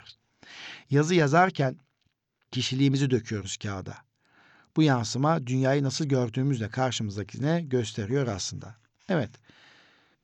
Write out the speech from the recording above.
Yazı yazarken kişiliğimizi döküyoruz kağıda bu yansıma dünyayı nasıl gördüğümüzle karşımızdakine gösteriyor aslında. Evet,